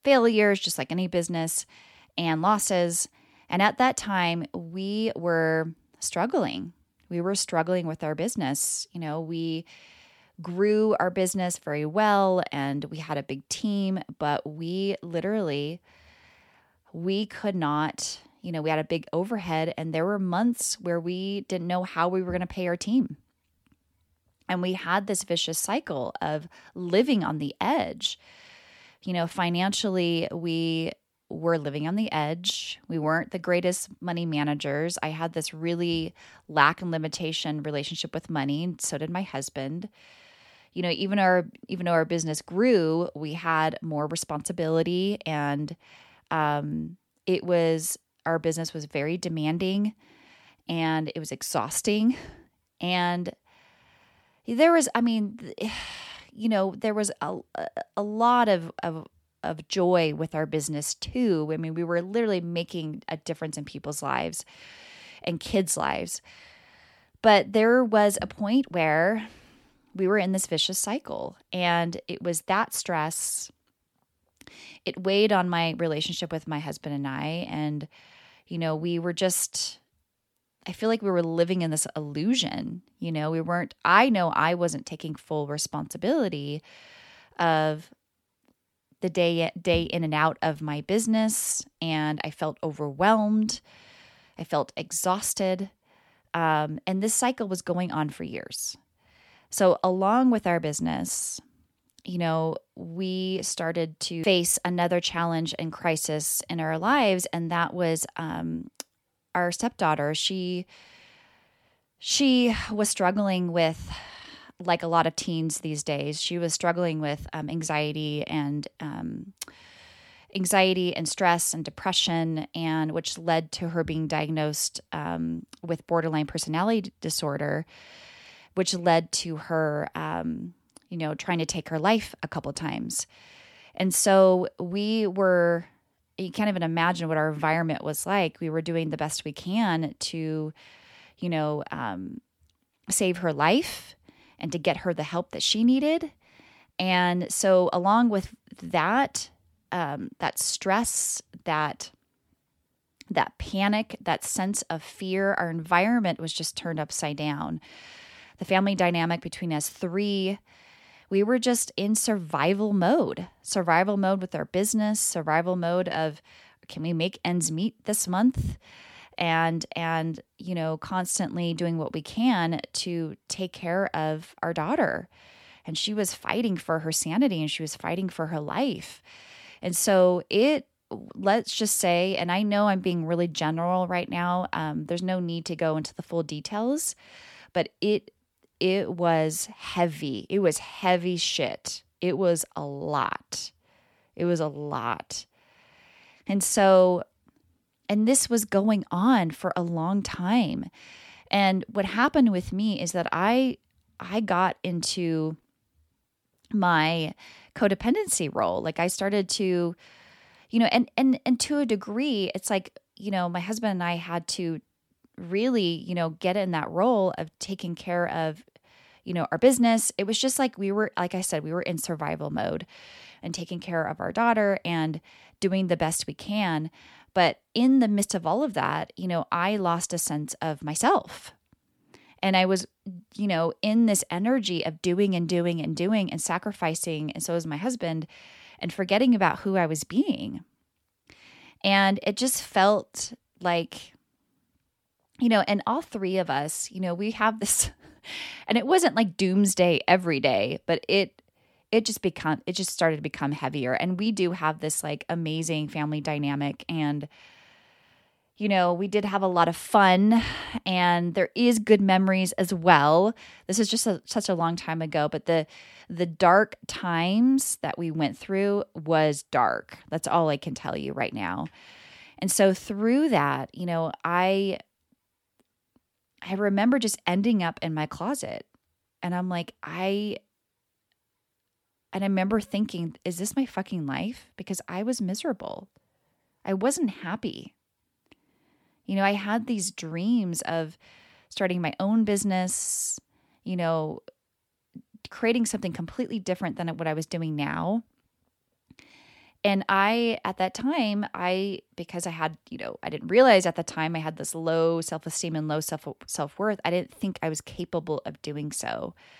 failures, just like any business and losses. And at that time, we were struggling. We were struggling with our business. You know, we grew our business very well and we had a big team, but we literally, we could not you know we had a big overhead and there were months where we didn't know how we were going to pay our team and we had this vicious cycle of living on the edge you know financially we were living on the edge we weren't the greatest money managers i had this really lack and limitation relationship with money and so did my husband you know even our even though our business grew we had more responsibility and um it was our business was very demanding and it was exhausting and there was i mean you know there was a, a lot of, of of joy with our business too i mean we were literally making a difference in people's lives and kids lives but there was a point where we were in this vicious cycle and it was that stress it weighed on my relationship with my husband and i and you know we were just i feel like we were living in this illusion you know we weren't i know i wasn't taking full responsibility of the day day in and out of my business and i felt overwhelmed i felt exhausted um, and this cycle was going on for years so along with our business you know, we started to face another challenge and crisis in our lives. And that was, um, our stepdaughter. She, she was struggling with like a lot of teens these days. She was struggling with um, anxiety and, um, anxiety and stress and depression and which led to her being diagnosed, um, with borderline personality disorder, which led to her, um, you know, trying to take her life a couple times, and so we were—you can't even imagine what our environment was like. We were doing the best we can to, you know, um, save her life and to get her the help that she needed. And so, along with that, um, that stress, that that panic, that sense of fear, our environment was just turned upside down. The family dynamic between us three. We were just in survival mode, survival mode with our business, survival mode of can we make ends meet this month? And, and, you know, constantly doing what we can to take care of our daughter. And she was fighting for her sanity and she was fighting for her life. And so it, let's just say, and I know I'm being really general right now, um, there's no need to go into the full details, but it, it was heavy it was heavy shit it was a lot it was a lot and so and this was going on for a long time and what happened with me is that i i got into my codependency role like i started to you know and and and to a degree it's like you know my husband and i had to really you know get in that role of taking care of you know our business it was just like we were like i said we were in survival mode and taking care of our daughter and doing the best we can but in the midst of all of that you know i lost a sense of myself and i was you know in this energy of doing and doing and doing and sacrificing and so was my husband and forgetting about who i was being and it just felt like you know and all three of us you know we have this and it wasn't like doomsday every day but it it just become it just started to become heavier and we do have this like amazing family dynamic and you know we did have a lot of fun and there is good memories as well this is just a, such a long time ago but the the dark times that we went through was dark that's all i can tell you right now and so through that you know i I remember just ending up in my closet and I'm like, I, and I remember thinking, is this my fucking life? Because I was miserable. I wasn't happy. You know, I had these dreams of starting my own business, you know, creating something completely different than what I was doing now. And I, at that time, I, because I had, you know, I didn't realize at the time I had this low self esteem and low self worth, I didn't think I was capable of doing so.